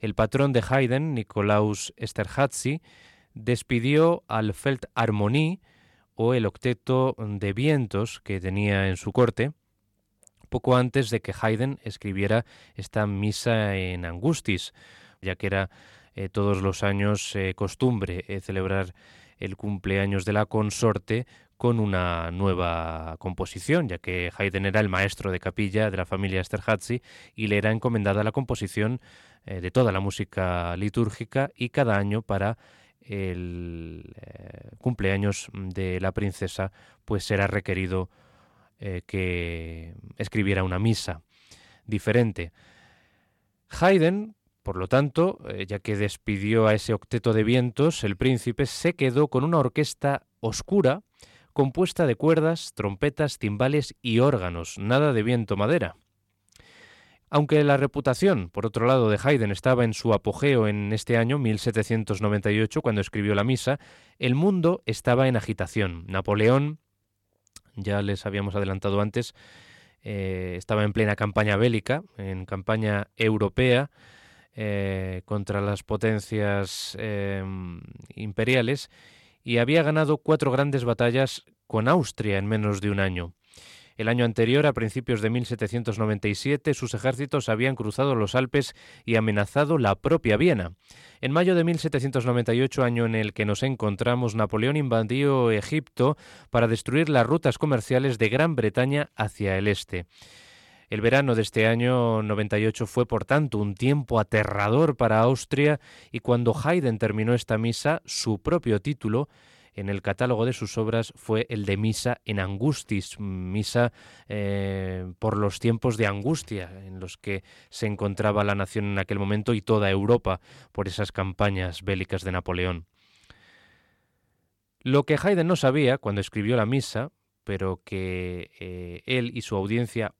el patrón de Haydn, Nikolaus Esterházy, despidió al Feldharmonie o el octeto de vientos que tenía en su corte poco antes de que Haydn escribiera esta misa en Angustis, ya que era eh, todos los años eh, costumbre eh, celebrar el cumpleaños de la consorte con una nueva composición, ya que Haydn era el maestro de capilla de la familia Esterházy y le era encomendada la composición eh, de toda la música litúrgica y cada año para el eh, cumpleaños de la princesa pues era requerido... Eh, que escribiera una misa diferente. Haydn, por lo tanto, eh, ya que despidió a ese octeto de vientos, el príncipe, se quedó con una orquesta oscura compuesta de cuerdas, trompetas, timbales y órganos, nada de viento-madera. Aunque la reputación, por otro lado, de Haydn estaba en su apogeo en este año, 1798, cuando escribió la misa, el mundo estaba en agitación. Napoleón. Ya les habíamos adelantado antes, eh, estaba en plena campaña bélica, en campaña europea eh, contra las potencias eh, imperiales y había ganado cuatro grandes batallas con Austria en menos de un año. El año anterior, a principios de 1797, sus ejércitos habían cruzado los Alpes y amenazado la propia Viena. En mayo de 1798, año en el que nos encontramos, Napoleón invadió Egipto para destruir las rutas comerciales de Gran Bretaña hacia el este. El verano de este año 98 fue, por tanto, un tiempo aterrador para Austria y cuando Haydn terminó esta misa, su propio título en el catálogo de sus obras fue el de Misa en Angustis, misa eh, por los tiempos de angustia en los que se encontraba la nación en aquel momento y toda Europa por esas campañas bélicas de Napoleón. Lo que Haydn no sabía cuando escribió la misa, pero que eh, él y su audiencia